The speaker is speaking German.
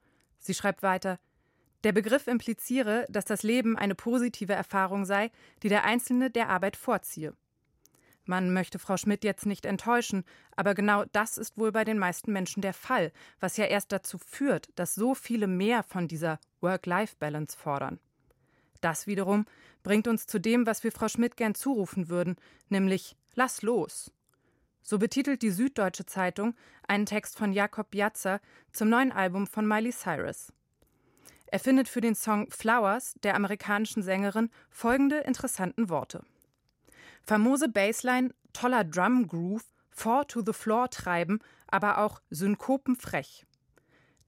Sie schreibt weiter, Der Begriff impliziere, dass das Leben eine positive Erfahrung sei, die der Einzelne der Arbeit vorziehe. Man möchte Frau Schmidt jetzt nicht enttäuschen, aber genau das ist wohl bei den meisten Menschen der Fall, was ja erst dazu führt, dass so viele mehr von dieser Work-Life-Balance fordern. Das wiederum bringt uns zu dem, was wir Frau Schmidt gern zurufen würden, nämlich Lass los. So betitelt die Süddeutsche Zeitung einen Text von Jakob Jatzer zum neuen Album von Miley Cyrus. Er findet für den Song Flowers der amerikanischen Sängerin folgende interessanten Worte. Famose Bassline, toller Drum Groove, Four to the Floor treiben, aber auch Synkopen frech.